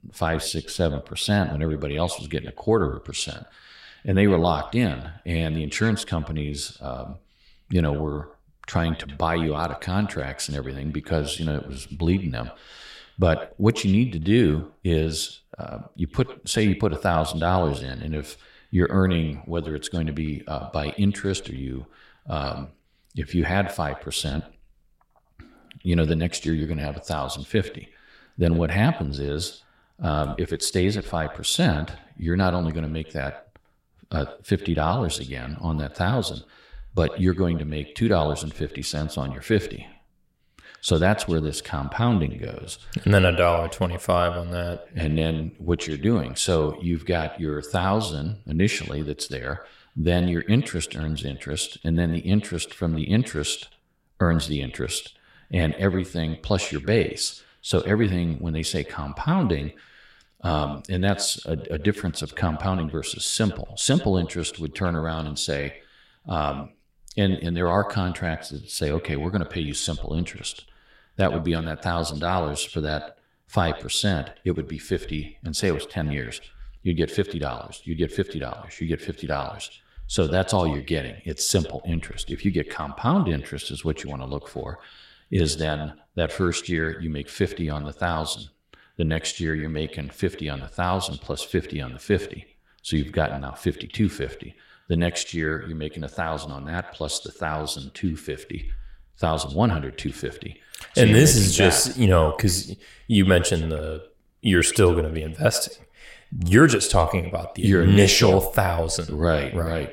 5 6 7% when everybody else was getting a quarter of a percent and they were locked in and the insurance companies um, you know were trying to buy you out of contracts and everything because you know it was bleeding them but what you need to do is uh, you put say you put $1000 in and if you're earning whether it's going to be uh, by interest or you um, if you had 5% you know, the next year you're going to have a thousand fifty. Then what happens is, um, if it stays at five percent, you're not only going to make that uh, fifty dollars again on that thousand, but you're going to make two dollars and fifty cents on your fifty. So that's where this compounding goes. And then a dollar twenty-five on that. And then what you're doing? So you've got your thousand initially that's there. Then your interest earns interest, and then the interest from the interest earns the interest. And everything plus your base. So everything when they say compounding, um, and that's a, a difference of compounding versus simple. Simple interest would turn around and say, um, and and there are contracts that say, okay, we're going to pay you simple interest. That would be on that thousand dollars for that five percent. It would be fifty. And say it was ten years, you'd get fifty dollars. You'd get fifty dollars. You'd get fifty dollars. So that's all you're getting. It's simple interest. If you get compound interest, is what you want to look for. Is then that first year you make fifty on the thousand? The next year you're making fifty on the thousand plus fifty on the fifty, so you've gotten now fifty two fifty. The next year you're making a thousand on that plus the thousand two fifty, thousand one hundred two fifty. So and this is just that. you know because you mentioned the you're still going to be investing. You're just talking about the your initial, initial. thousand, right, right? Right.